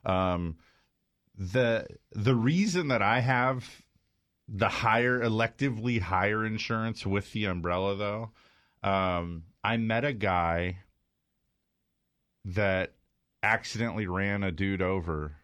the the reason that i have the higher, electively higher insurance with the umbrella, though. Um, I met a guy that accidentally ran a dude over.